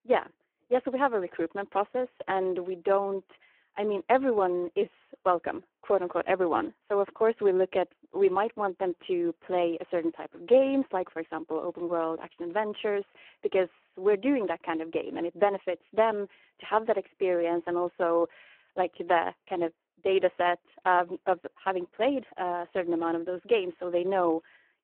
Yeah. Yeah, so we have a recruitment process and we don't, i mean everyone is welcome quote unquote everyone so of course we look at we might want them to play a certain type of games like for example open world action adventures because we're doing that kind of game and it benefits them to have that experience and also like the kind of data set of, of having played a certain amount of those games so they know